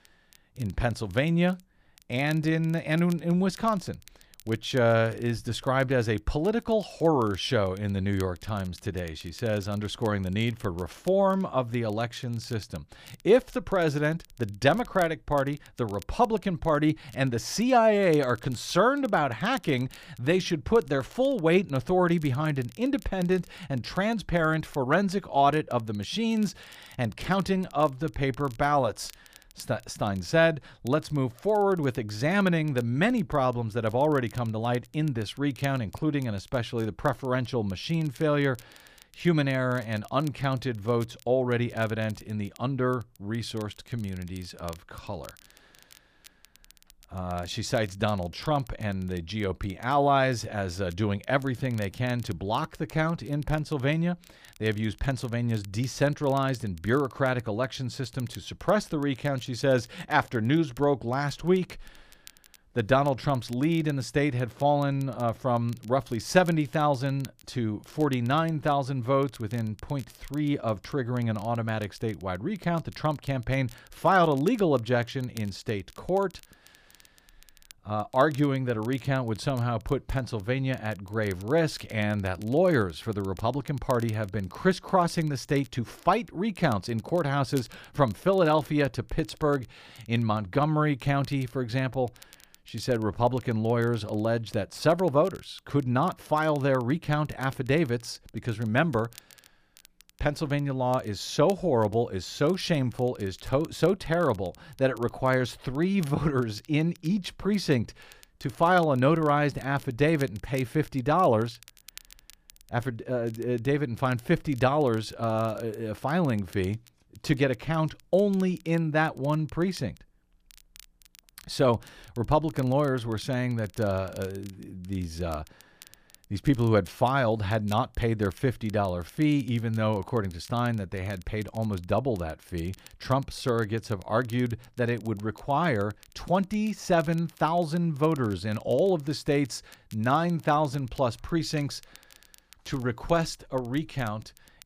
in Pennsylvania, and in, and in Wisconsin. Which uh, is described as a political horror show in the New York Times today, she says, underscoring the need for reform of the election system. If the president, the Democratic Party, the Republican Party, and the CIA are concerned about hacking, they should put their full weight and authority behind an independent and transparent forensic audit of the machines and counting of the paper ballots. Stein said, let's move forward with examining the many problems that have already come to light in this recount, including and especially the preferential machine failure, human error, and uncounted votes already evident in the under resourced communities of color. Uh, she cites Donald Trump and the GOP allies as uh, doing everything they can to block the count in Pennsylvania. They have used Pennsylvania's decentralized and bureaucratic election system to suppress the recount, she says. After news broke last week that Donald Trump's lead in the state had fallen uh, from roughly 70,000 to 49,000 votes within 0. 0.3 of triggering an automatic statewide recount, the Trump campaign filed a legal objection in state court. Uh, arguing that a recount would somehow put Pennsylvania at grave risk, and that lawyers for the Republican Party have been crisscrossing the state to fight recounts in courthouses from Philadelphia to Pittsburgh in Montgomery County, for example. She said Republican lawyers allege that several voters could not file their recount affidavits because, remember, Pennsylvania law is so horrible, is so shameful, is to- so terrible that it requires three voters in each precinct to file a notarized affidavit and pay $50, affidavit uh, and find $50 uh, filing fee to get a count only in that one precinct. So Republican lawyers were saying that uh, these. Uh, these people who had filed had not paid their $50 fee even though according to Stein that they had paid almost double that fee Trump surrogates have argued that it would require 27,000 voters in all of the states 9,000 plus precincts to request a recount